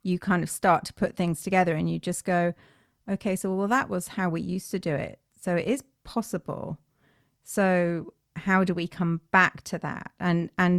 you kind of start to put things together and you just go okay so well that was how we used to do it so it is possible so how do we come back to that and